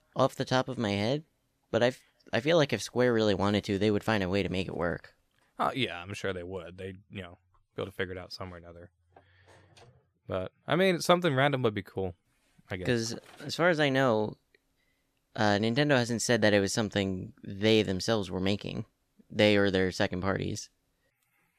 off the top of my head, but i I feel like if Square really wanted to, they would find a way to make it work. Uh, yeah, I'm sure they would. They'd you know, be able to figure it out somewhere or another. But I mean something random would be cool. I guess Because, as far as I know, uh, Nintendo hasn't said that it was something they themselves were making. They or their second parties.